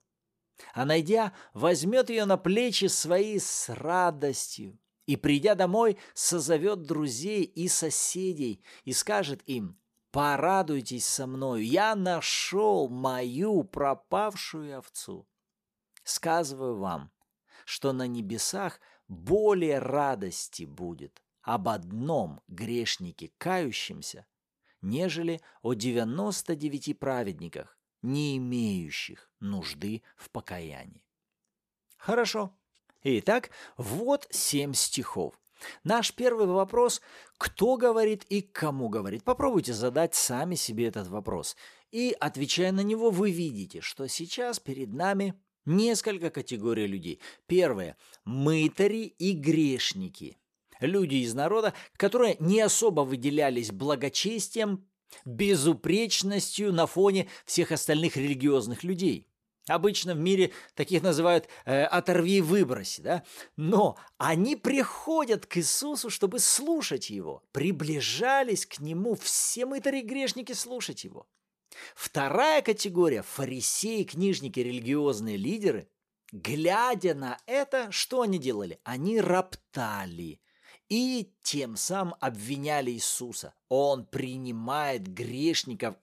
а найдя, возьмет ее на плечи свои с радостью и, придя домой, созовет друзей и соседей и скажет им, «Порадуйтесь со мною, я нашел мою пропавшую овцу». Сказываю вам, что на небесах более радости будет об одном грешнике кающемся, нежели о девяносто девяти праведниках, не имеющих нужды в покаянии хорошо итак вот семь стихов наш первый вопрос кто говорит и кому говорит попробуйте задать сами себе этот вопрос и отвечая на него вы видите что сейчас перед нами несколько категорий людей первое мытари и грешники люди из народа которые не особо выделялись благочестием безупречностью на фоне всех остальных религиозных людей. Обычно в мире таких называют э, оторви-выброси, да. Но они приходят к Иисусу, чтобы слушать его, приближались к нему все мои грешники слушать его. Вторая категория фарисеи, книжники, религиозные лидеры, глядя на это, что они делали? Они роптали и тем самым обвиняли Иисуса. Он принимает грешников